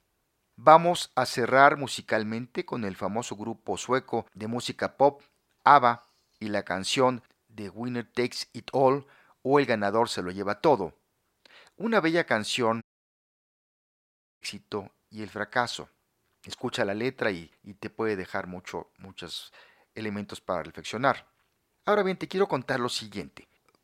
Vamos a cerrar musicalmente con el famoso grupo sueco de música pop ABBA y la canción The Winner Takes It All o El Ganador Se Lo Lleva Todo. Una bella canción. éxito y el fracaso. Escucha la letra y, y te puede dejar mucho, muchos elementos para reflexionar. Ahora bien, te quiero contar lo siguiente.